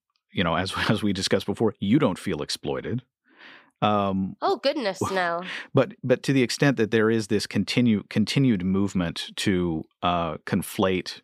you know, as as we discussed before, you don't feel exploited. Um, oh goodness, no! but but to the extent that there is this continue, continued movement to uh, conflate